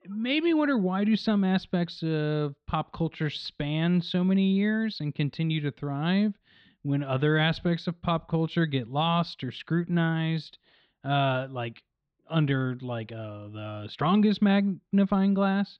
it made me wonder why do some aspects of pop culture span so many years and continue to thrive when other aspects of pop culture get lost or scrutinized, uh, like under like uh, the strongest magnifying glass.